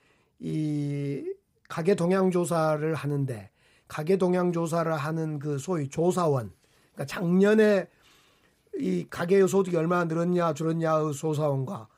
이 가계동향조사를 하는데 가계동향조사를 하는 그 소위 조사원. 그러니까 작년에 이, 가계의 소득이 얼마나 늘었냐, 줄었냐의 조사원과